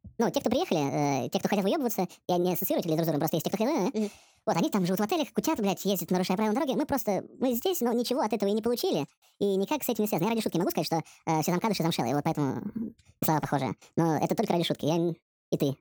ну, те, кто приехали, э, те, кто хотят выебываться, я не ассоциирую этих с другом, просто есть те, кто хотят... Mm-hmm. Вот, они там живут в отелях, кутят, блядь, ездят, нарушая правила дороги. Мы просто, мы здесь, но ничего от этого и не получили, и никак с этим не связано. Я ради шутки могу сказать, что э, все замкадыши замшелые, вот поэтому... Слава похожая. Но это только ради шутки. Я и ты.